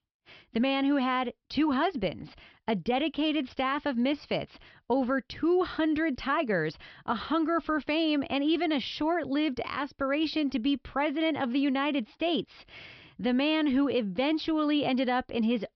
The man who had two husbands, a dedicated staff of misfits, over 200 tigers, a hunger for fame, and even a short lived aspiration to be president of the United States. The man who eventually ended up in his